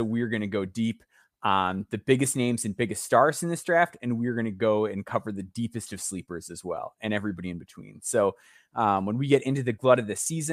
we are going to go deep on um, the biggest names and biggest stars in this draft, and we are going to go and cover the deepest of sleepers as well, and everybody in between. So um, when we get into the glut of the